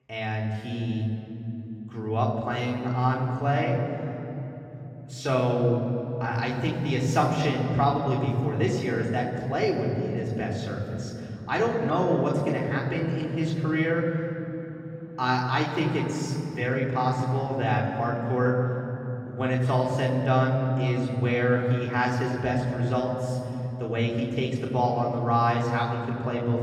and he grew up playing on clay. So I think the assumption probably before this year is that clay would be his best surface. I don't know what's gonna happen in his career. I I think it's very possible that hardcourt, when it's all said and done, is where he has his best results. The way he takes the ball on the rise, how he can play